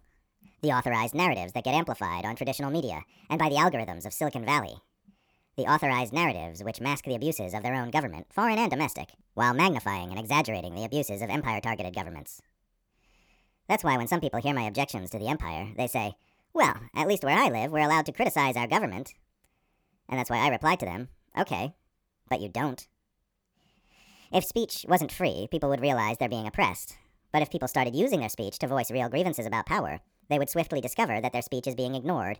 The authorized narratives that get amplified on traditional media and by the algorithms of Silicon Valley. The authorized narratives which mask the abuses of their own government, foreign and domestic, while magnifying and exaggerating the abuses of empire targeted governments. That's why when some people hear my objections to the empire, they say, well, at least where I live, we're allowed to criticize our government. And that's why I replied to them, OK, but you don't. If speech wasn't free, people would realize they're being oppressed. But if people started using their speech to voice real grievances about power, they would swiftly discover that their speech is being ignored